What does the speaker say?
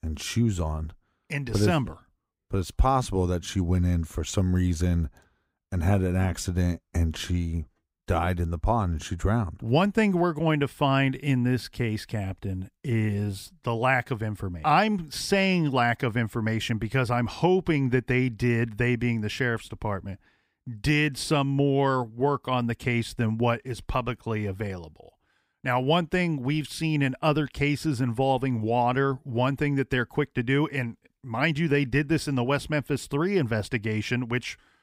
and shoes on in december but it's, but it's possible that she went in for some reason and had an accident and she Died in the pond and she drowned. One thing we're going to find in this case, Captain, is the lack of information. I'm saying lack of information because I'm hoping that they did, they being the sheriff's department, did some more work on the case than what is publicly available. Now, one thing we've seen in other cases involving water, one thing that they're quick to do, and mind you, they did this in the West Memphis 3 investigation, which